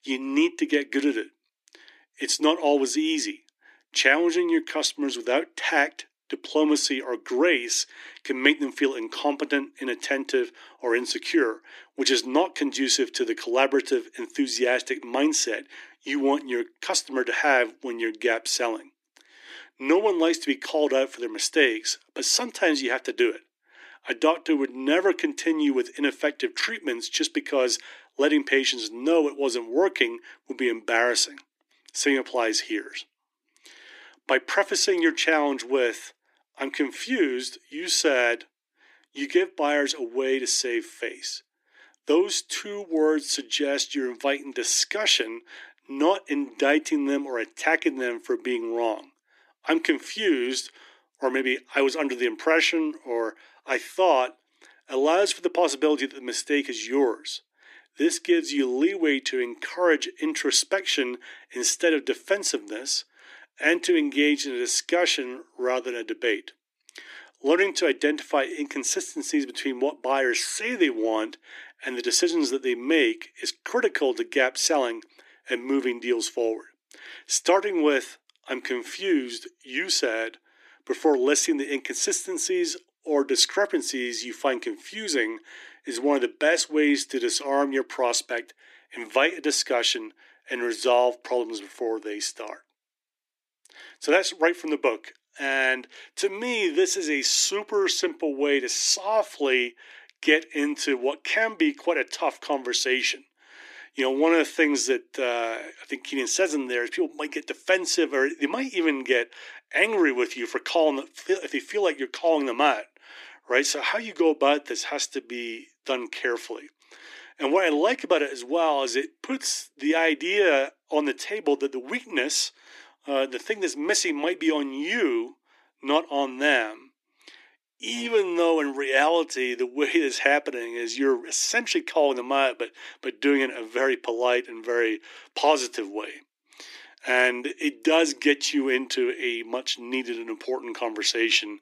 You need to get good at it. It's not always easy. Challenging your customers without tact, diplomacy, or grace can make them feel incompetent, inattentive, or insecure, which is not conducive to the collaborative, enthusiastic mindset you want your customer to have when you're gap selling. No one likes to be called out for their mistakes, but sometimes you have to do it. A doctor would never continue with ineffective treatments just because letting patients know it wasn't working would be embarrassing. Same applies here. By prefacing your challenge with, I'm confused, you said, you give buyers a way to save face. Those two words suggest you're inviting discussion, not indicting them or attacking them for being wrong. I'm confused, or maybe I was under the impression, or I thought, allows for the possibility that the mistake is yours. This gives you leeway to encourage introspection instead of defensiveness and to engage in a discussion rather than a debate. Learning to identify inconsistencies between what buyers say they want and the decisions that they make is critical to gap selling and moving deals forward. Starting with I'm confused, you said, before listing the inconsistencies or discrepancies you find confusing is one of the best ways to disarm your prospect, invite a discussion, and resolve problems before they start. So that's right from the book. And to me, this is a super simple way to softly get into what can be quite a tough conversation. You know, one of the things that uh, I think Keenan says in there is people might get defensive, or they might even get angry with you for calling them, if they feel like you're calling them out, right? So how you go about this has to be done carefully. And what I like about it as well is it puts the idea on the table that the weakness, uh, the thing that's missing, might be on you, not on them even though in reality the way it's is happening is you're essentially calling them out but, but doing it in a very polite and very positive way and it does get you into a much needed and important conversation